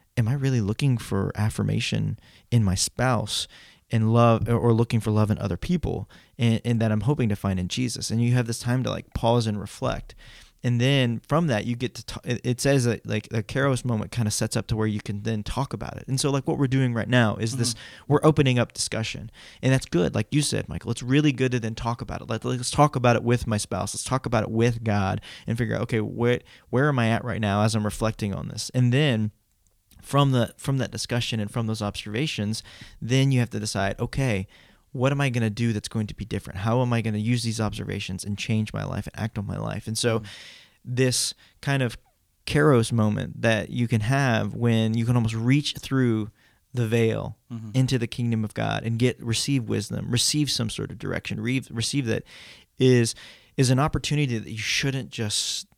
am I really looking for affirmation in my spouse and love or looking for love in other people and, and that i'm hoping to find in jesus and you have this time to like pause and reflect and then from that you get to talk it says that, like the carous moment kind of sets up to where you can then talk about it and so like what we're doing right now is mm-hmm. this we're opening up discussion and that's good like you said michael it's really good to then talk about it like let's talk about it with my spouse let's talk about it with god and figure out okay where, where am i at right now as i'm reflecting on this and then from the from that discussion and from those observations then you have to decide okay what am i going to do that's going to be different how am i going to use these observations and change my life and act on my life and so mm-hmm. this kind of caros moment that you can have when you can almost reach through the veil mm-hmm. into the kingdom of god and get receive wisdom receive some sort of direction re- receive that is is an opportunity that you shouldn't just